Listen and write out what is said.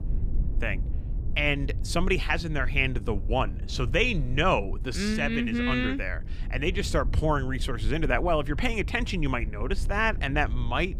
thing, and somebody has in their hand the one. So they know the seven mm-hmm. is under there, and they just start pouring resources into that. Well, if you're paying attention, you might notice that, and that might